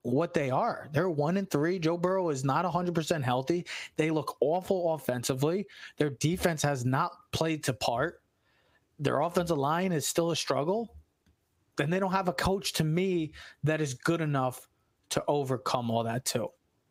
what they are, they're one and three. Joe Burrow is not hundred percent healthy, they look awful offensively, their defense has not played to part, their offensive line is still a struggle, And they don't have a coach to me that is good enough to overcome all that, too.